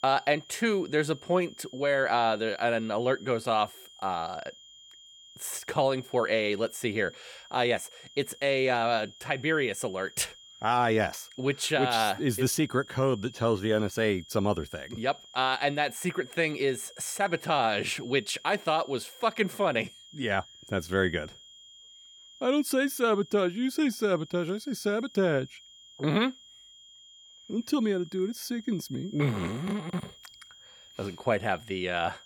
Uh, and two, there's a point where uh, there, an alert goes off. Uh, Calling for a let's see here, ah uh, yes, it's a uh, Tiberius alert. Ah yes, which, uh, which is the secret code that tells the NSA some other thing. Yep, uh, and that secret thing is sabotage, which I thought was fucking funny. Yeah, that's very good. I don't say sabotage. You say sabotage. I say sabotage. Mm-hmm. Don't tell me how to do it. It sickens me. Mm-hmm. Doesn't quite have the uh,